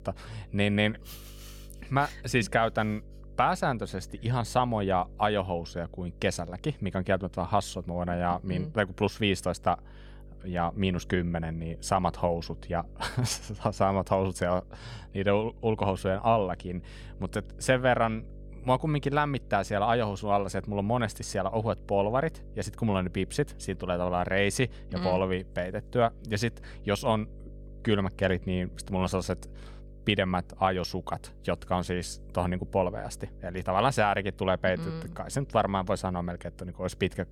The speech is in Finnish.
niin, niin mä siis käytän pääsääntöisesti ihan samoja ajohousuja kuin kesälläkin, mikä on kieltämättä vähän hassut että ja mm. niin, plus 15 ja miinus 10, niin samat housut ja samat housut siellä niiden ulkohousujen allakin, mutta sen verran Mua kumminkin lämmittää siellä ajohousun alla se, että mulla on monesti siellä ohuet polvarit ja sitten kun mulla on ne pipsit, siitä tulee tavallaan reisi ja polvi mm. peitettyä. Ja sitten jos on kylmät kelit, niin sitten mulla on sellaiset pidemmät ajosukat, jotka on siis tuohon niin kuin polveen asti. Eli tavallaan se äärikin tulee peitetty, mm. kai varmaan voi sanoa melkein, että niin kuin olisi